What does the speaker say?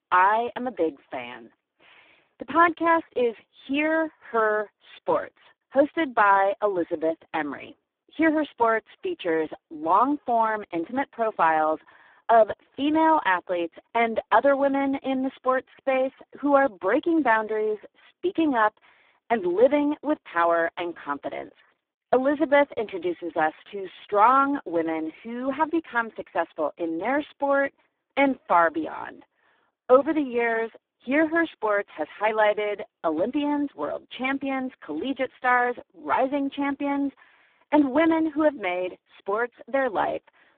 I am a big fan. The podcast is Hear Her Sports, hosted by Elizabeth Emery. Hear Her Sports features long form intimate profiles of female athletes and other women in the sports space who are breaking boundaries, speaking up, and living with power and confidence elizabeth introduces us to strong women who have become successful in their sport and far beyond over the years here her sports has highlighted olympians world champions collegiate stars rising champions and women who have made sports their life